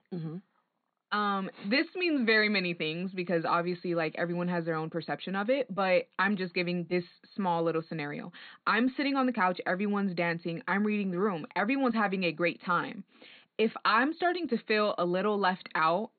mm-hmm. um, this means very many things because obviously like everyone has their own perception of it but i'm just giving this small little scenario i'm sitting on the couch everyone's dancing i'm reading the room everyone's having a great time if i'm starting to feel a little left out